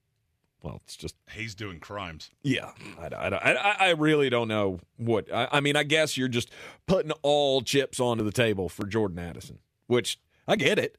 well it's just he's doing crimes yeah I, I, don't, I, I really don't know what I, I mean I guess you're just putting all chips onto the table for Jordan Addison, which I get it